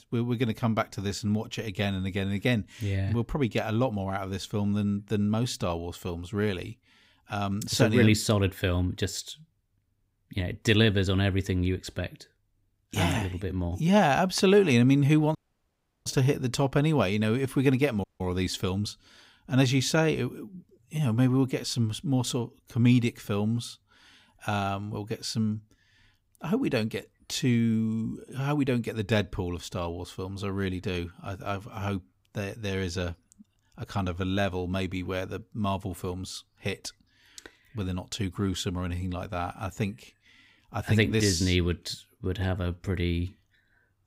we are going to come back to this and watch it again and again and again yeah. we'll probably get a lot more out of this film than than most star wars films really um it's a really the, solid film just yeah, it delivers on everything you expect yeah. um, a little bit more yeah absolutely and i mean who wants to hit the top anyway you know if we're going to get more of these films and as you say it, you know maybe we'll get some more sort of comedic films um, we'll get some. I hope we don't get too. how we don't get the Deadpool of Star Wars films. I really do. I, I, I hope that there, there is a a kind of a level maybe where the Marvel films hit, where they're not too gruesome or anything like that. I think. I think, I think this... Disney would would have a pretty